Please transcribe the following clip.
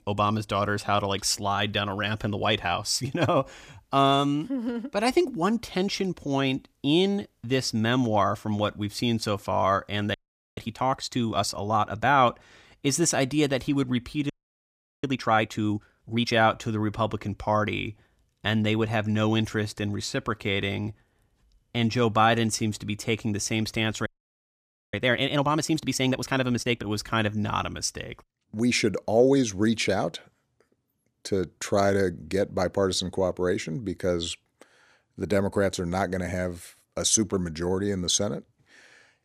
obama's daughters how to like slide down a ramp in the white house, you know. Um, but i think one tension point in this memoir from what we've seen so far, and that he talks to us a lot about, is this idea that he would repeatedly try to reach out to the republican party. And they would have no interest in reciprocating. And Joe Biden seems to be taking the same stance right there. And, and Obama seems to be saying that was kind of a mistake, but it was kind of not a mistake. We should always reach out to try to get bipartisan cooperation because the Democrats are not going to have a super majority in the Senate.